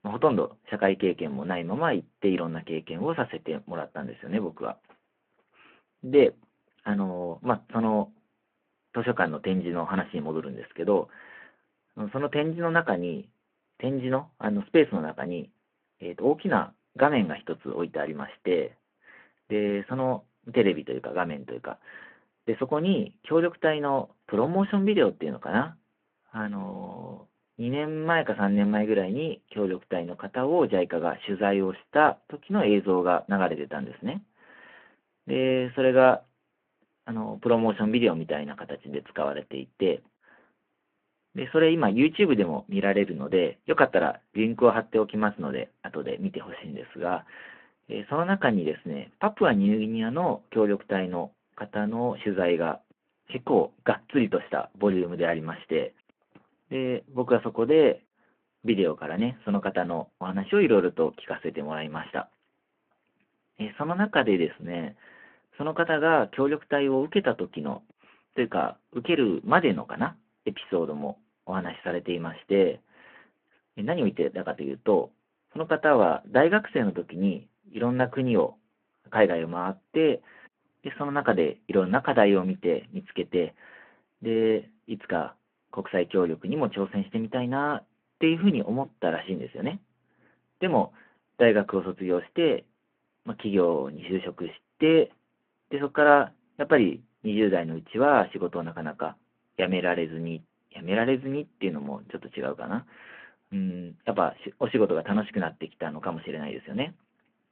まあ、ほとんど社会経験もないまま行っていろんな経験をさせてもらったんですよね、僕は。で、あのー、まあ、その図書館の展示の話に戻るんですけど、その展示の中に、展示のあのスペースの中に、えー、と大きな画面が一つ置いてありましてでそのテレビというか画面というかでそこに協力隊のプロモーションビデオっていうのかなあのー、2年前か3年前ぐらいに協力隊の方を JICA が取材をした時の映像が流れてたんですねでそれが、あのー、プロモーションビデオみたいな形で使われていてで、それ今 YouTube でも見られるので、よかったらリンクを貼っておきますので、後で見てほしいんですが、えー、その中にですね、パプアニューギニアの協力隊の方の取材が結構ガッツリとしたボリュームでありまして、で、僕はそこでビデオからね、その方のお話をいろいろと聞かせてもらいました、えー。その中でですね、その方が協力隊を受けた時の、というか受けるまでのかな、エピソードも。お話しされていまして何を言ってたかというとその方は大学生の時にいろんな国を海外を回ってでその中でいろんな課題を見て見つけてでいつか国際協力にも挑戦してみたいなっていうふうに思ったらしいんですよねでも大学を卒業して、まあ、企業に就職してでそこからやっぱり二十代のうちは仕事をなかなか辞められずにやめられずにっていうのもちょっと違うかな。うん、やっぱしお仕事が楽しくなってきたのかもしれないですよね